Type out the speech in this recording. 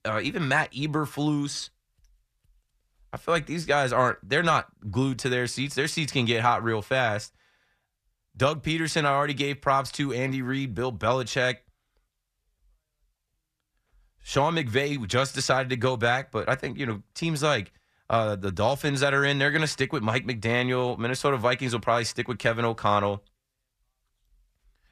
uh, even matt eberflus. i feel like these guys aren't, they're not glued to their seats. their seats can get hot real fast. doug peterson, i already gave props to andy reid, bill belichick. sean mcveigh just decided to go back, but i think, you know, teams like, uh, the dolphins that are in, they're going to stick with mike mcdaniel. minnesota vikings will probably stick with kevin o'connell.